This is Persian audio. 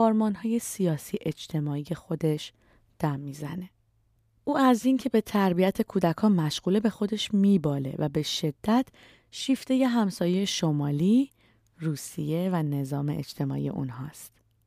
سیاسی اجتماعی خودش دم میزنه. او از اینکه به تربیت کودکان مشغوله به خودش میباله و به شدت شیفته همسایه شمالی روسیه و نظام اجتماعی اونهاست.